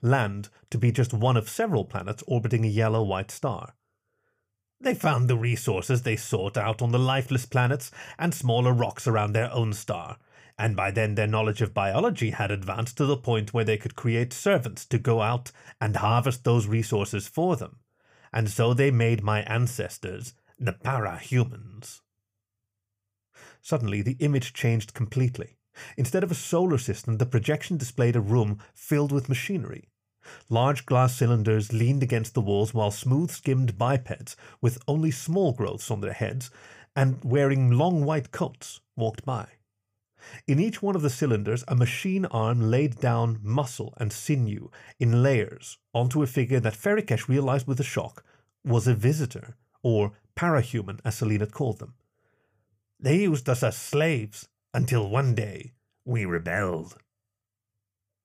land to be just one of several planets orbiting a yellow white star. They found the resources they sought out on the lifeless planets and smaller rocks around their own star, and by then their knowledge of biology had advanced to the point where they could create servants to go out and harvest those resources for them, and so they made my ancestors the para humans. Suddenly, the image changed completely. Instead of a solar system, the projection displayed a room filled with machinery. Large glass cylinders leaned against the walls while smooth skimmed bipeds, with only small growths on their heads, and wearing long white coats, walked by. In each one of the cylinders a machine arm laid down muscle and sinew in layers, onto a figure that Ferrikesh realized with a shock was a visitor, or parahuman, as Selina had called them. They used us as slaves. Until one day we rebelled.